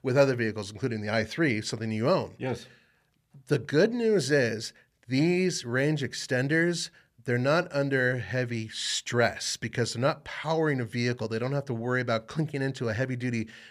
with other vehicles, including the i3, something you own. Yes. The good news is these range extenders, they're not under heavy stress because they're not powering a vehicle. They don't have to worry about clinking into a heavy duty